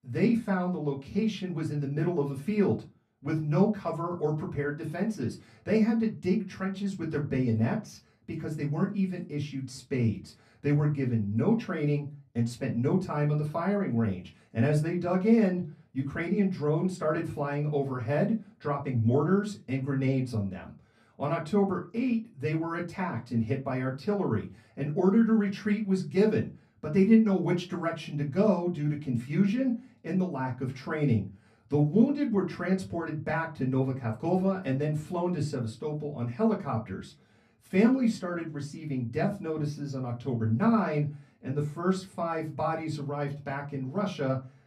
they found the location was in the middle of a field with no cover or prepared defenses. They had to dig trenches with their bayonets because they weren't even issued spades. They were given no training and spent no time on the firing range. And as they dug in. Ukrainian drones started flying overhead, dropping mortars and grenades on them. On October 8, they were attacked and hit by artillery. An order to retreat was given, but they didn't know which direction to go due to confusion and the lack of training. The wounded were transported back to Novokavkova and then flown to Sevastopol on helicopters. Families started receiving death notices on October 9, and the first 5 bodies arrived back in Russia